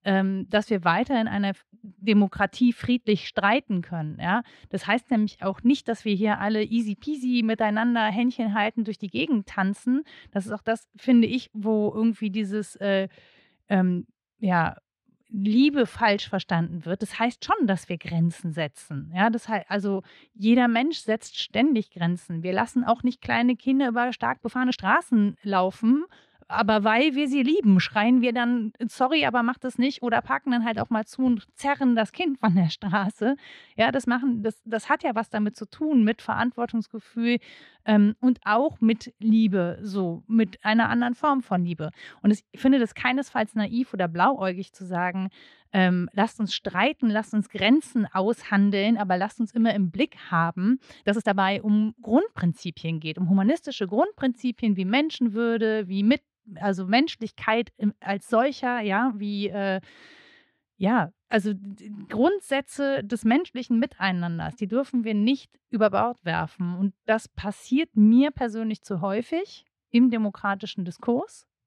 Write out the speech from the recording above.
ähm, dass wir weiter in einer Demokratie friedlich streiten können. Ja? Das heißt nämlich auch nicht, dass wir hier alle easy peasy miteinander, Händchen halten, durch die Gegend tanzen. Das ist auch das, finde ich, wo irgendwie dieses äh, ähm, ja, Liebe falsch verstanden wird. Das heißt schon, dass wir Grenzen setzen. Ja? das heißt Also jeder Mensch setzt ständig Grenzen. Wir lassen auch nicht kleine Kinder über stark befahrene Straßen laufen. Aber weil wir sie lieben, schreien wir dann sorry, aber macht das nicht oder packen dann halt auch mal zu und zerren das Kind von der Straße. Ja, das machen, das, das hat ja was damit zu tun, mit Verantwortungsgefühl ähm, und auch mit Liebe so, mit einer anderen Form von Liebe. Und ich finde das keinesfalls naiv oder blauäugig zu sagen, ähm, lasst uns streiten, lasst uns Grenzen aushandeln, aber lasst uns immer im Blick haben, dass es dabei um Grundprinzipien geht, um humanistische Grundprinzipien wie Menschenwürde, wie mit also, Menschlichkeit als solcher, ja, wie, äh, ja, also Grundsätze des menschlichen Miteinanders, die dürfen wir nicht über Bord werfen. Und das passiert mir persönlich zu häufig im demokratischen Diskurs.